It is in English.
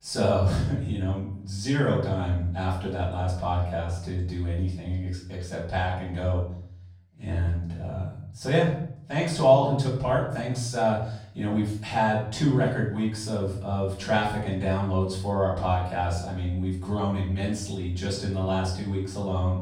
so, you know, zero time after that last podcast to do anything ex- except pack and go. And uh so yeah, thanks to all who took part. Thanks uh, you know, we've had two record weeks of of traffic and downloads for our podcast. I mean, we've grown immensely just in the last two weeks alone,